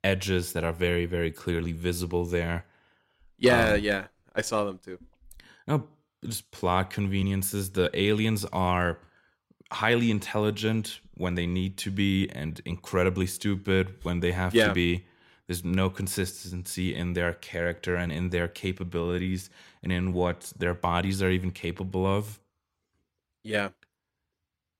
Edges that are very, very clearly visible there. Yeah, um, yeah. I saw them too. No, just plot conveniences. The aliens are highly intelligent when they need to be and incredibly stupid when they have yeah. to be. There's no consistency in their character and in their capabilities and in what their bodies are even capable of. Yeah.